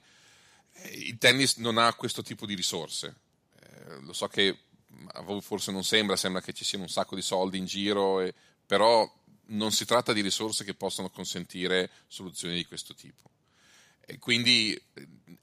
Il tennis non ha questo tipo di risorse. Eh, lo so che a voi forse non sembra, sembra che ci siano un sacco di soldi in giro, e, però non si tratta di risorse che possano consentire soluzioni di questo tipo. E quindi